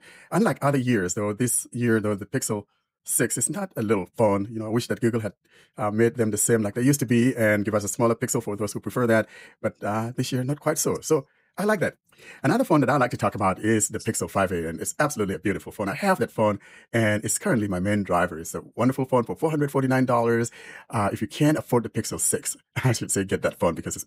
unlike other years though this year though the pixel Six. It's not a little phone, you know. I wish that Google had uh, made them the same like they used to be and give us a smaller pixel for those who prefer that. But uh, this year, not quite so. So I like that. Another phone that I like to talk about is the Pixel Five A, and it's absolutely a beautiful phone. I have that phone, and it's currently my main driver. It's a wonderful phone for four hundred forty nine dollars. Uh, if you can afford the Pixel 6, I should say get that phone because it's